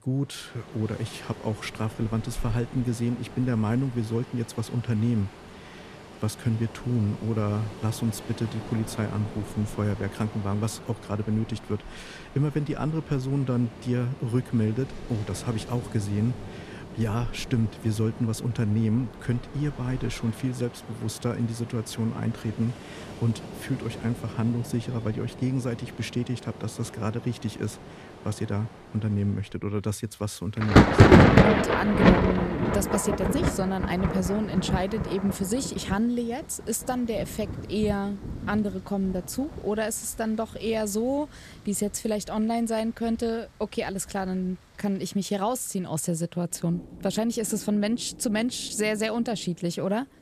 gut. Oder ich habe auch strafrelevantes Verhalten gesehen. Ich bin der Meinung, wir sollten jetzt was unternehmen. Was können wir tun oder lass uns bitte die Polizei anrufen, Feuerwehr, Krankenwagen, was auch gerade benötigt wird. Immer wenn die andere Person dann dir rückmeldet, oh, das habe ich auch gesehen, ja stimmt, wir sollten was unternehmen, könnt ihr beide schon viel selbstbewusster in die Situation eintreten und fühlt euch einfach handlungssicherer, weil ihr euch gegenseitig bestätigt habt, dass das gerade richtig ist, was ihr da unternehmen möchtet oder dass jetzt was zu unternehmen ist. Und angenommen, das passiert jetzt nicht, sondern eine Person entscheidet eben für sich, ich handle jetzt, ist dann der Effekt eher, andere kommen dazu oder ist es dann doch eher so, wie es jetzt vielleicht online sein könnte, okay, alles klar, dann kann ich mich hier rausziehen aus der Situation. Wahrscheinlich ist es von Mensch zu Mensch sehr, sehr unterschiedlich, oder?